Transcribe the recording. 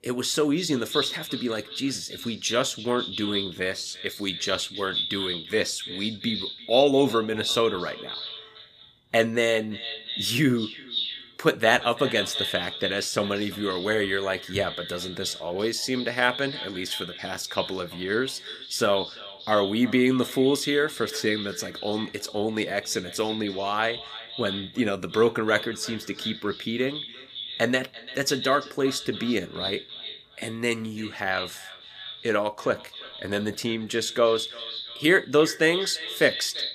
it was so easy in the first half to be like, Jesus, if we just weren't doing this, if we just weren't doing this, we'd be all over Minnesota right now. And then you put that up against the fact that, as so many of you are aware, you're like, Yeah, but doesn't this always seem to happen? At least for the past couple of years. So, are we being the fools here for saying that's like, only it's only X and it's only Y? when you know the broken record seems to keep repeating and that that's a dark place to be in right and then you have it all click and then the team just goes here those things fixed